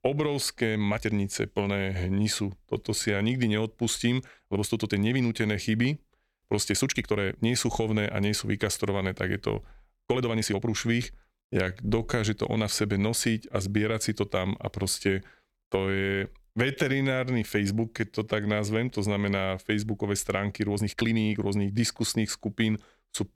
obrovské maternice plné hnisu. Toto si ja nikdy neodpustím, lebo sú to tie nevinútené chyby, proste sučky, ktoré nie sú chovné a nie sú vykastrované, tak je to koledovanie si oprúšvých, jak dokáže to ona v sebe nosiť a zbierať si to tam a proste to je... Veterinárny Facebook, keď to tak nazvem, to znamená Facebookové stránky rôznych kliník, rôznych diskusných skupín, sú